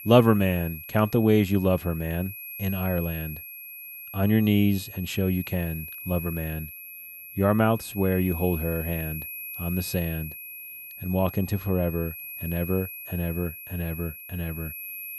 Lover Man, count the ways you love her, man, in Ireland. On your knees and show you can, Lover Man. Your mouths where you hold her hand on the sand and walk into forever and ever and ever and ever and ever.